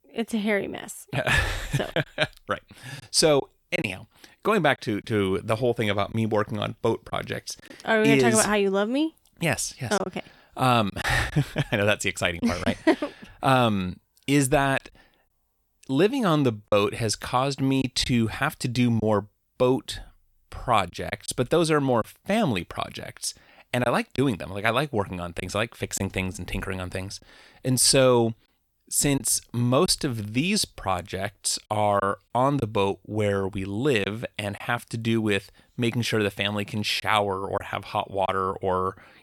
It's a hairy mess, so. right? So, anyhow, going back to to the whole thing about me working on boat projects—are we is... gonna talk about how you love me? Yes, yes. Oh, okay. Um, I know that's the exciting part, right? um, is that living on the boat has caused me to have to do more boat projects, but those are more family projects, and I like doing them. Like I like working on things, I like fixing things and tinkering on things, and so. Since most of these projects are on the boat where we live and have to do with making sure the family can shower or have hot water or,